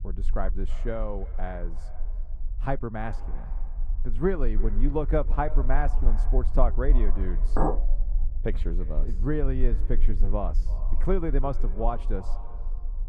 or described this show as hypermasculine because really, when you look up hyper masculine sports talk radio dudes, pictures of us. It really is pictures of us. Clearly, they must have watched us